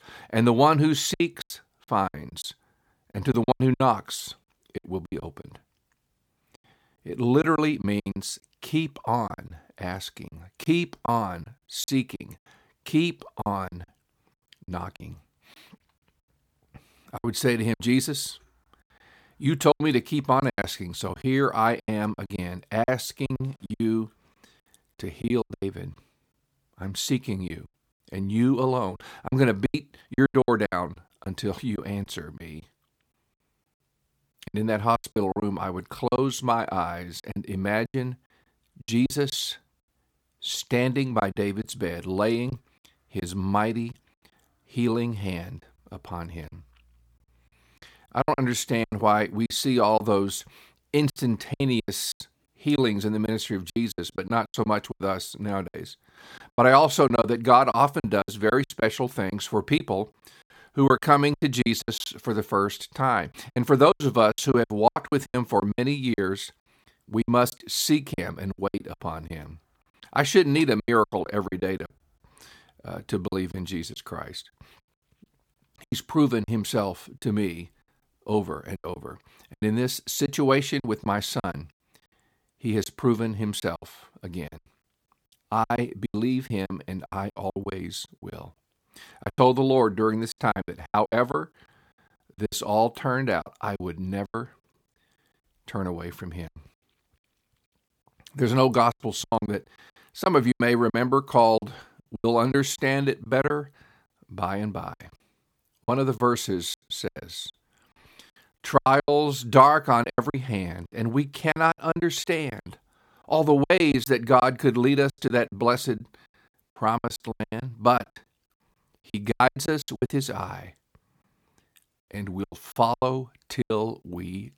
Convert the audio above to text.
and the one who seeks finds, and to the one who knocks it will be opened. It literally means keep on asking, keep on seeking, keep on knocking. I would say to him, Jesus, you told me to keep on asking, so here I am again asking you to heal David. I'm seeking you and you alone. I'm going to beat your door down until you answer me. And in that hospital room, I would close my eyes and imagine Jesus standing by David's bed, laying his mighty, healing hand upon him. I don't understand why we see all those instantaneous healings in the ministry of Jesus but not so much with us nowadays but I also know that God often does very special things for people who are coming to Jesus for the first time and for those of us who have walked with him for many years we must seek him and wait upon him I shouldn't need a miracle every day to uh, to believe in Jesus Christ he's proven himself to me Over and over. And in this situation with my son, he has proven himself again. I believe him and I always will. I told the Lord during this time that however this all turned out, I would never turn away from him. There's an old gospel song that some of you may remember called We'll Understand It Better By and By. One of the verses says, trials dark on every hand and we cannot understand all the ways that god could lead us to that blessed promised land but he guides us with his eye and we'll follow till we